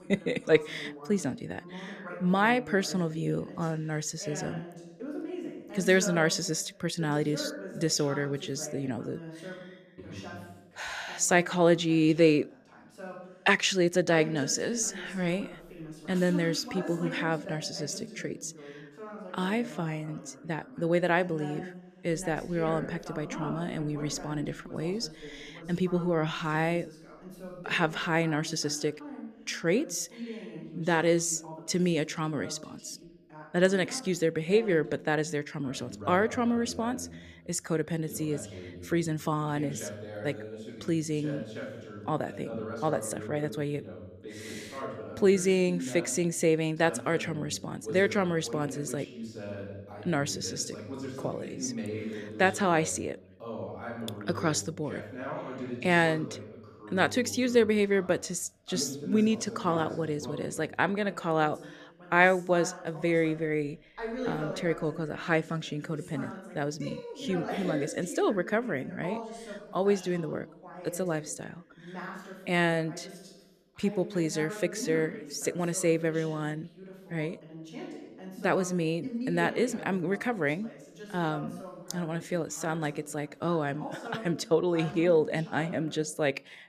like please don't do that my personal view on narcissism cuz there's a narcissistic personality disorder which is the you know the psychology they Actually, it's a diagnosis, right? And then there's people who have narcissistic traits. I find that the way that I believe is that we're all impacted by trauma and we respond in different ways. And people who are high, have high narcissistic traits, that is to me a trauma response. That doesn't excuse their behavior, but that is their trauma response. Our trauma response is codependency, is freeze and fawn, is like pleasing. All that thing, all that stuff, right? That's why you pleasing, fixing, saving. That's our trauma response. Their trauma response is like narcissistic qualities. That's how I see it across the board. And not to excuse their behavior, but to just we need to call out what is what is. Like I'm gonna call out. I was a very, very um, Terry Cole calls it a high functioning codependent. That was me, hum- humongous, and still recovering. Right, always doing the work. It's a lifestyle and people pleaser fixer want to save everyone right that was me and that is me. i'm recovering um i don't want to feel it sound like it's like oh i'm i'm totally healed and i am just like